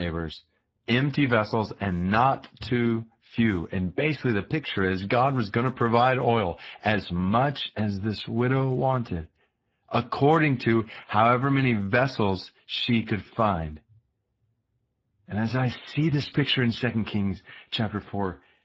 empty vessels and not too few. And basically the picture is God was going to provide oil as much as this widow wanted, according to however many vessels she could find. And as I see this picture in 2 Kings chapter 4,